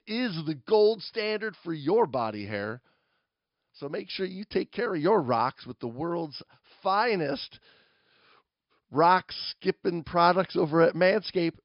is the gold standard for your body hair, so make sure you take care of your rocks with the world's finest rock skipping products over at